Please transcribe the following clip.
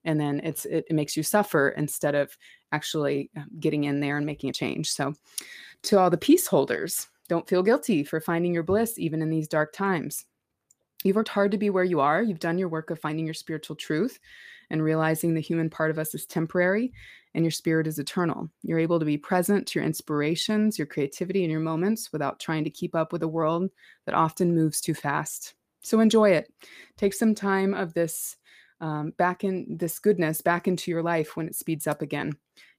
And then it's it, it makes you suffer instead of actually getting in there and making a change. So to all the peace holders, don't feel guilty for finding your bliss even in these dark times. You've worked hard to be where you are. You've done your work of finding your spiritual truth and realizing the human part of us is temporary and your spirit is eternal. You're able to be present to your inspirations, your creativity and your moments without trying to keep up with a world that often moves too fast. So enjoy it. Take some time of this um, back in this goodness back into your life when it speeds up again.